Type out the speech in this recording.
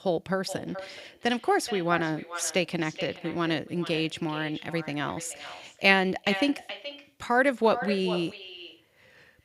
whole person, then of course we want to stay connected. We want to engage more and everything else. And I think part of what